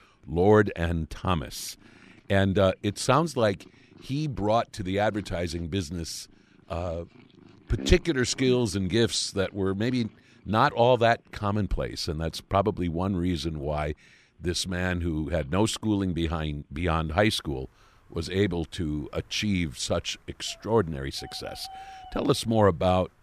Lord and Thomas. And uh, it sounds like he brought to the advertising business uh, particular skills and gifts that were maybe not all that commonplace. And that's probably one reason why this man, who had no schooling behind beyond high school, was able to achieve such extraordinary success. Tell us more about